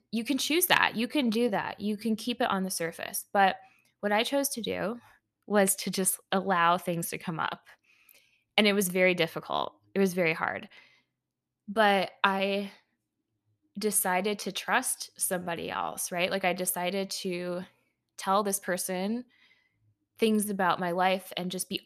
you can choose that. You can do that. You can keep it on the surface. But what I chose to do was to just allow things to come up. And it was very difficult. It was very hard. But I. Decided to trust somebody else, right? Like, I decided to tell this person things about my life and just be